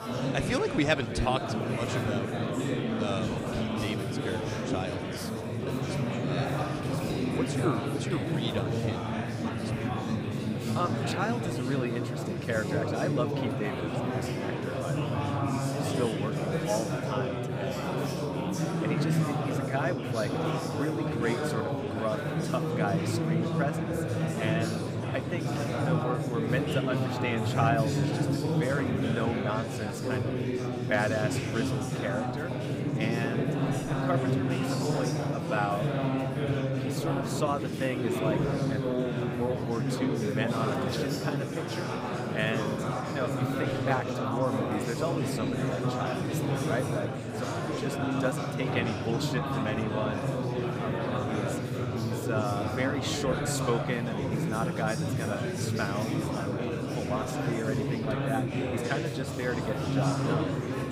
i feel like we haven't talked much about um keith david's character childs at this uh, up to this point, what's your what's your read on him in this movie? Um, child is a really interesting character. Actually, I love Keith David as, as an actor, by the way. I mean, he's still working all the time today. And uh, and he just he's a guy with like really great sort of gruff, tough guy screen presence. And I think, you know, we're, we're meant to understand child as just this very no nonsense kind of badass grizzled character and you know Carpenter makes a point about he he sort of saw the thing as like an old World War II men on a mission kind of picture and you know if you think back to war movies there's always somebody like Childs there right like someone who just doesn't take any bullshit from anyone and um, you know he's he's uh, very short spoken i mean he's not a guy that's going to expound on on philosophy or anything like that he's kind of just there to get the job done